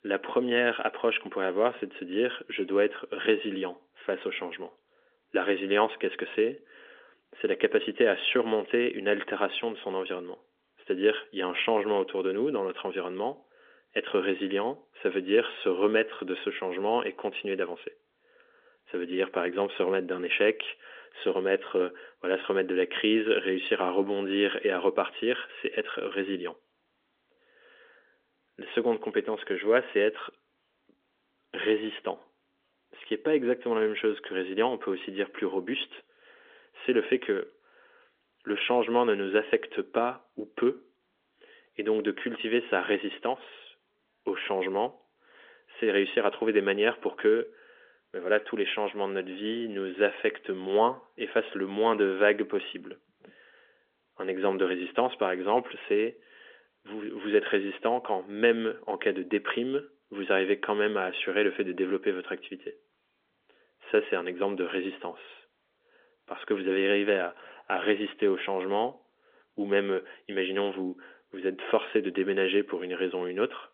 La première approche qu'on pourrait avoir, c'est de se dire, je dois être résilient face au changement. La résilience, qu'est-ce que c'est? C'est la capacité à surmonter une altération de son environnement. C'est-à-dire, il y a un changement autour de nous, dans notre environnement. Être résilient, ça veut dire se remettre de ce changement et continuer d'avancer. Ça veut dire, par exemple, se remettre d'un échec, se remettre, euh, voilà, se remettre de la crise, réussir à rebondir et à repartir. C'est être résilient. La seconde compétence que je vois, c'est être résistant. Ce qui n'est pas exactement la même chose que résilient, on peut aussi dire plus robuste, c'est le fait que le changement ne nous affecte pas ou peu, et donc de cultiver sa résistance au changement, c'est réussir à trouver des manières pour que, mais voilà, tous les changements de notre vie nous affectent moins et fassent le moins de vagues possible. Un exemple de résistance, par exemple, c'est vous, vous êtes résistant quand même en cas de déprime. Vous arrivez quand même à assurer le fait de développer votre activité. Ça, c'est un exemple de résistance, parce que vous avez arrivé à, à résister au changement. Ou même, imaginons, vous vous êtes forcé de déménager pour une raison ou une autre.